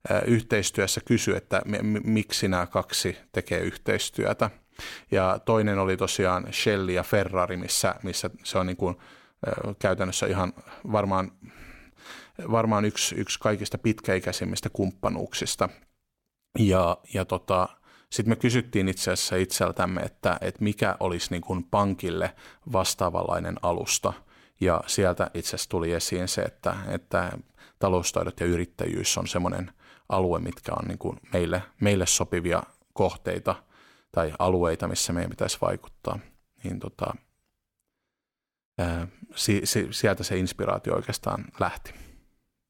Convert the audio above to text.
yhteistyössä kysy, että m- miksi nämä kaksi tekee yhteistyötä. Ja toinen oli tosiaan Shell ja Ferrari, missä, missä se on niin kun käytännössä ihan varmaan, varmaan yksi, yksi, kaikista pitkäikäisimmistä kumppanuuksista. Ja, ja tota, sitten me kysyttiin itse asiassa itseltämme, että, et mikä olisi niin kuin pankille vastaavanlainen alusta. Ja sieltä itse asiassa tuli esiin se, että, että taloustaidot ja yrittäjyys on semmoinen alue, mitkä on niin kuin meille, meille sopivia kohteita tai alueita, missä meidän pitäisi vaikuttaa. Niin tota, sieltä se inspiraatio oikeastaan lähti.